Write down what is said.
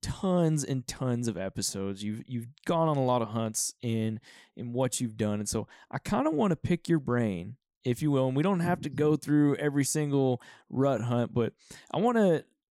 tons and tons of episodes. You've you've gone on a lot of hunts in in what you've done. And so I kind of want to pick your brain, if you will, and we don't have to go through every single rut hunt, but I wanna